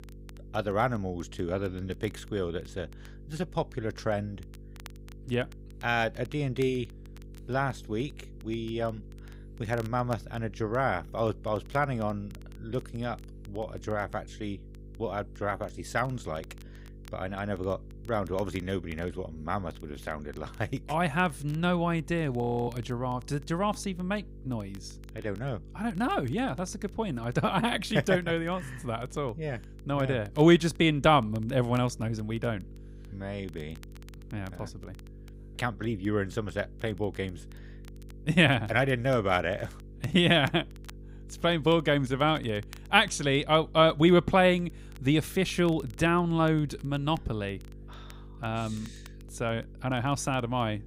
other animals to other than the pig squeal that's a, that's a popular trend yeah uh, add a d and d Last week we um we had a mammoth and a giraffe. I was I was planning on looking up what a giraffe actually what a giraffe actually sounds like, but I, I never got round to it. obviously nobody knows what a mammoth would have sounded like. I have no idea what a giraffe do giraffes even make noise? I don't know. I don't know, yeah. That's a good point. I, don't, I actually don't know the answer to that at all. Yeah. No yeah. idea. Or we're just being dumb and everyone else knows and we don't. Maybe. Yeah, possibly. Uh, can't believe you were in Somerset playing ball games yeah. And I didn't know about it. Yeah. It's playing board games about you. Actually, oh, uh, we were playing the official download monopoly. Um so I don't know how sad am I?